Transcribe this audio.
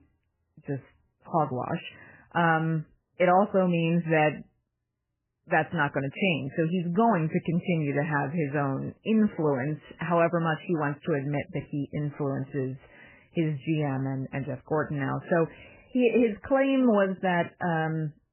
just hogwash. Um, it also means that that's not going to change. So he's going to continue to have his own influence, however much he wants to admit that he influences. His GM and, and Jeff Gordon now. So, he, his claim was that um,